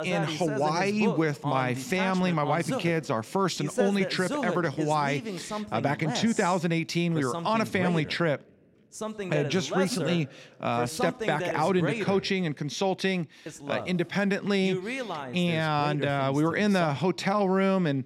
in hawaii with my family my wife and kids our first and only trip ever to hawaii uh, back in 2018 we were on a family trip i had just recently uh, stepped back out into coaching and consulting uh, independently and uh, we were in the hotel room in